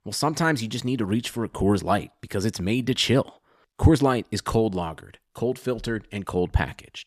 Well, sometimes you just need to reach for a Coors Light because it's made to chill. Coors Light is cold lagered, cold filtered, and cold